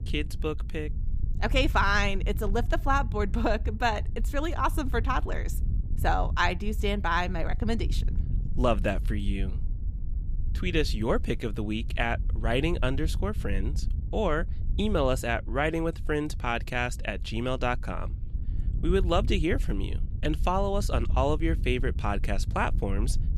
kids' book pick? Okay, fine. It's a lift the board book, but it's really awesome for toddlers. So I do stand by my recommendation. Love that for you tweet us your pick of the week at writing underscore friends or email us at writingwithfriendspodcast at gmail.com we would love to hear from you and follow us on all of your favorite podcast platforms